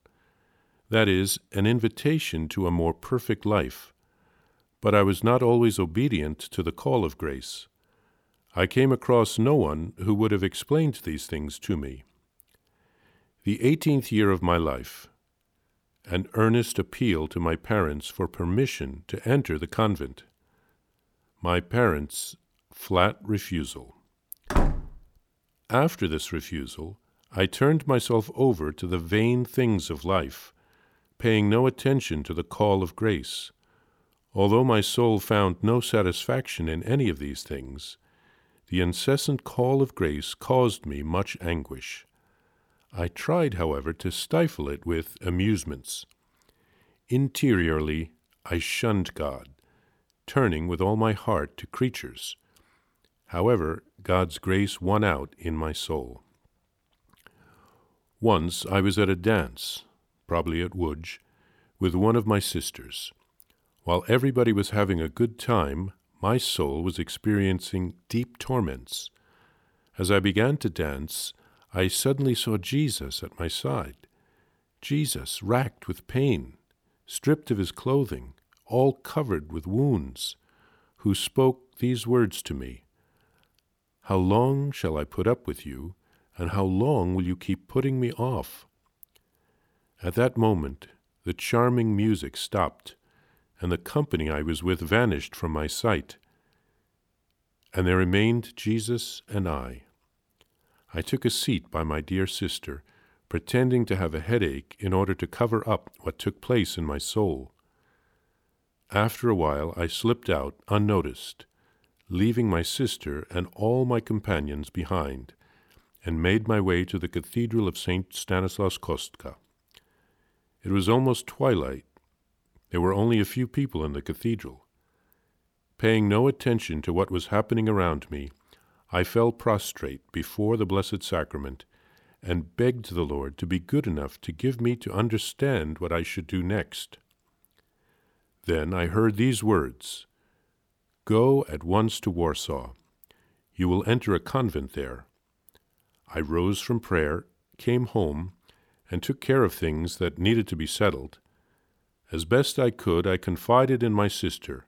that is, an invitation to a more perfect life. But I was not always obedient to the call of grace. I came across no one who would have explained these things to me. The 18th year of my life an earnest appeal to my parents for permission to enter the convent my parents flat refusal after this refusal i turned myself over to the vain things of life paying no attention to the call of grace although my soul found no satisfaction in any of these things the incessant call of grace caused me much anguish I tried, however, to stifle it with amusements. Interiorly, I shunned God, turning with all my heart to creatures. However, God's grace won out in my soul. Once I was at a dance, probably at wood, with one of my sisters. While everybody was having a good time, my soul was experiencing deep torments. As I began to dance. I suddenly saw Jesus at my side, Jesus, racked with pain, stripped of his clothing, all covered with wounds, who spoke these words to me How long shall I put up with you, and how long will you keep putting me off? At that moment, the charming music stopped, and the company I was with vanished from my sight, and there remained Jesus and I. I took a seat by my dear sister, pretending to have a headache in order to cover up what took place in my soul. After a while, I slipped out unnoticed, leaving my sister and all my companions behind, and made my way to the Cathedral of Saint Stanislaus Kostka. It was almost twilight, there were only a few people in the Cathedral. Paying no attention to what was happening around me, I fell prostrate before the Blessed Sacrament and begged the Lord to be good enough to give me to understand what I should do next. Then I heard these words Go at once to Warsaw. You will enter a convent there. I rose from prayer, came home, and took care of things that needed to be settled. As best I could, I confided in my sister